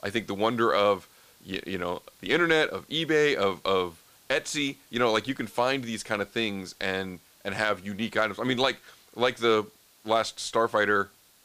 i think the wonder of you know the internet of ebay of, of etsy you know like you can find these kind of things and and have unique items i mean like like the last starfighter